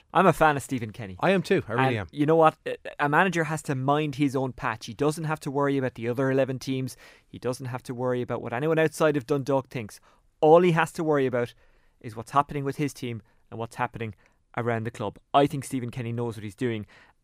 i'm a fan of stephen kenny. i am too. i really and am. you know what? a manager has to mind his own patch. he doesn't have to worry about the other 11 teams. he doesn't have to worry about what anyone outside of dundalk thinks. all he has to worry about is what's happening with his team and what's happening. Around the club. I think Stephen Kenny knows what he's doing,